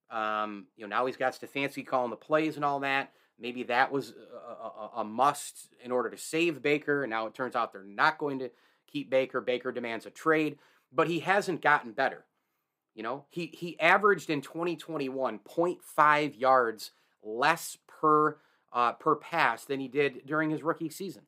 Um, you know, now he's got to Stefanski calling the plays and all that. Maybe that was a, a, a must in order to save Baker. And now it turns out they're not going to keep Baker. Baker demands a trade, but he hasn't gotten better. You know, he, he averaged in 2021 0.5 yards less per uh, per pass than he did during his rookie season.